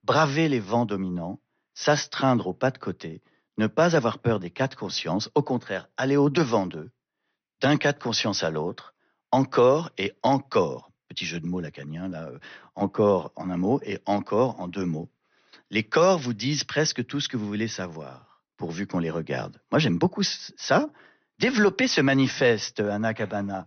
braver les vents dominants, s'astreindre au pas de côté, ne pas avoir peur des cas de conscience, au contraire, aller au-devant d'eux, d'un cas de conscience à l'autre, encore et encore. Petit jeu de mots lacanien, là, là, encore en un mot et encore en deux mots. Les corps vous disent presque tout ce que vous voulez savoir, pourvu qu'on les regarde. Moi, j'aime beaucoup ça. Développer ce manifeste, Anna Cabana.